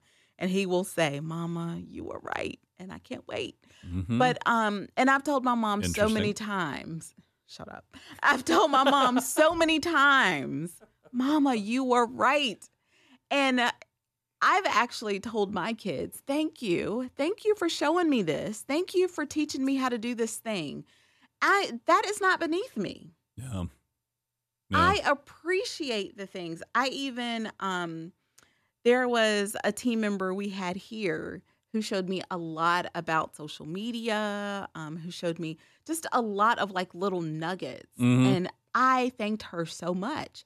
and he will say, "Mama, you were right." And I can't wait. Mm-hmm. But um and I've told my mom so many times. Shut up. I've told my mom so many times, "Mama, you were right." And uh, I've actually told my kids, "Thank you. Thank you for showing me this. Thank you for teaching me how to do this thing." I, that is not beneath me. Yeah. yeah, I appreciate the things. I even um, there was a team member we had here who showed me a lot about social media. Um, who showed me just a lot of like little nuggets, mm-hmm. and I thanked her so much.